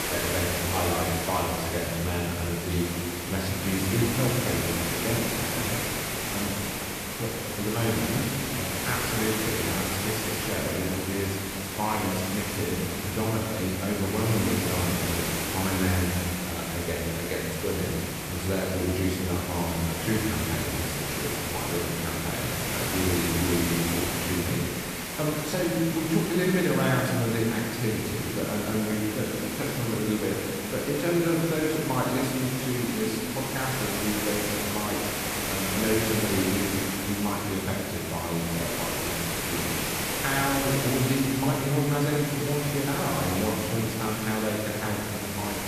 uh, events that highlight violence against men, and indeed domestic abuse is perpetrated against men. Um, but at the moment, um, absolutely, and our statistics show that it is violence committed predominantly overwhelmingly predominantly by men uh, against, against women and so therefore reducing that harm through campaigns such as white ribbon campaign uh, really really important to me um, so we've talked a little bit around some of the activity but and, and we've uh, touched on it a little bit but in terms of those that might listen to this podcast or indeed those that might um, know somebody who who might be affected by uh, by domestic abuse? How, or indeed, might be an organisation that wants to be an ally and wants to understand how they can help in the fight